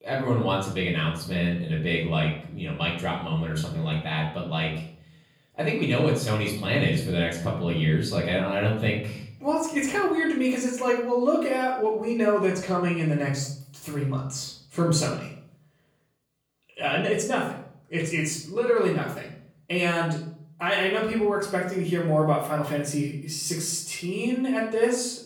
everyone wants a big announcement and a big like you know mic drop moment or something like that. But like, I think we know what Sony's plan is for the next couple of years. Like, I don't, I don't think. Well, it's, it's kind of weird to me because it's like, well, look at what we know that's coming in the next three months from Sony. Uh, it's nothing. It's, it's literally nothing. And I, I know people were expecting to hear more about Final Fantasy 16 at this